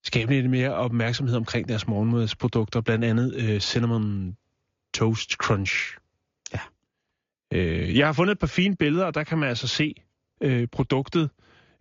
skabe lidt mere opmærksomhed omkring deres morgenmadsprodukter blandt andet øh, Cinnamon Toast Crunch. Ja. Øh, jeg har fundet et par fine billeder, og der kan man altså se øh, produktet